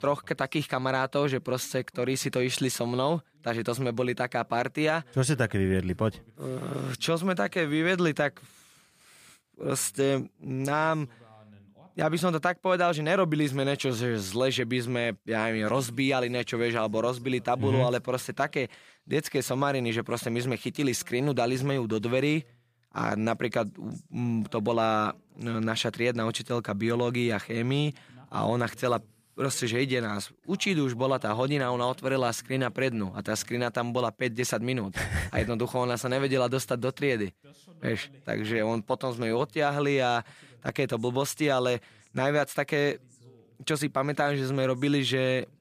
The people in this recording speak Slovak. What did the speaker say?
takých kamarátov, že proste, ktorí si to išli so mnou, takže to sme boli taká partia. Čo ste také vyvedli, poď? Čo sme také vyvedli, tak proste nám ja by som to tak povedal, že nerobili sme niečo zle, že by sme ja, rozbijali niečo, vieš, alebo rozbili tabulu, mm-hmm. ale proste také detské somariny, že proste my sme chytili skrinu, dali sme ju do dverí a napríklad to bola naša triedna učiteľka biológie a chémie a ona chcela, proste, že ide nás učiť, už bola tá hodina, ona otvorila skrina prednú a tá skrina tam bola 5-10 minút a jednoducho ona sa nevedela dostať do triedy. Vieš, takže on, potom sme ju odtiahli. a takéto blbosti, ale najviac také, čo si pamätám, že sme robili, že